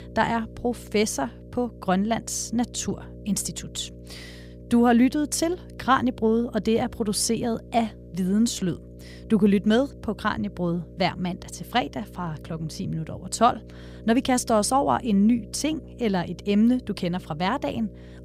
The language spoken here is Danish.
der er professor på Grønlands Naturinstitut. Du har lyttet til Kranjebrud, og det er produceret af Videnslød. Du kan lytte med på Kranjebrud hver mandag til fredag fra kl. 10 minutter over 12, når vi kaster os over en ny ting eller et emne, du kender fra hverdagen,